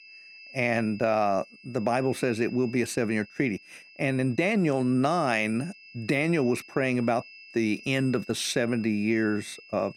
And uh, the Bible says it will be a seven-year treaty. And in Daniel nine, Daniel was praying about. The end of the 70 years